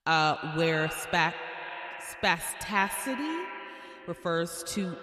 Sorry. Uh, where spa- spasticity refers to